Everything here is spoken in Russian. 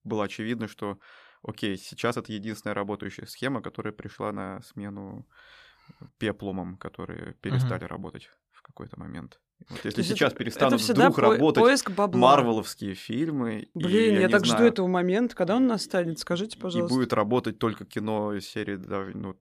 было очевидно, что окей, сейчас это единственная работающая схема, которая пришла на смену пепломам, которые перестали uh-huh. работать в какой-то момент. Вот, если сейчас это, перестанут это вдруг по- работать Марвеловские фильмы Блин, и, я, я не так знаю, жду этого момента Когда он настанет, скажите, пожалуйста И будет работать только кино из серии да, ну,